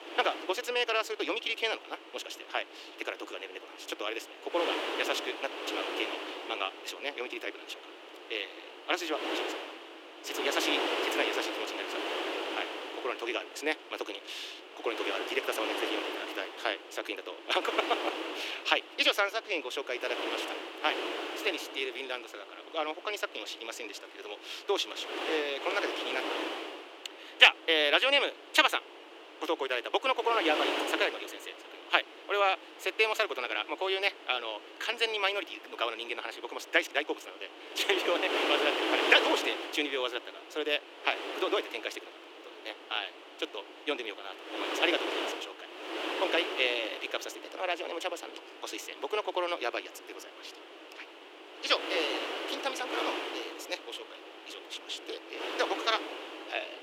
なんかご説明からすると読み切り系なのかなもしかして、はい、手から毒が寝る猫の話ちょっとあれですね心が優しくなっちまう系の漫画でしょうね読み切りタイプなんでしょうか、えー、あらすじは以上ですけども優しい切ない優しい気持ちになれる作品だということではい心にトがあるですね、まあ、特に心にトゲがあるディレクターさんをね是非読んでいただきたい、はい、作品だと 、はい。以上3作品ご紹介いただきました。す、は、で、い、に知っている「ヴィンランドサガ」から僕あの他に作品は知りませんでしたけれどもどうしましょう、えー。この中で気になったの。じゃあ、えー、ラジオネームチャバさん。ご投稿いいいたただ僕の心の心ややばつ坂井のりお先生作品の、はい、これは設定もさることながらもうこういうねあの完全にマイノリティの側の人間の話僕も大好き大好物なので中二病をね患ってる彼がだどうして中二病を患ったかそれで、はい、ど,どうやって展開していくのかということでね、はい、ちょっと読んでみようかなと思います。ありがとうごございますご紹介今回、えー、ピックアップさせていただいたのはラジオネムチャバさんの「ご推薦僕の心のやばいやつ」でございました、はい、以上えー、金谷さんからの、えー、ですねご紹介の以上としまして、えー、では僕から、えー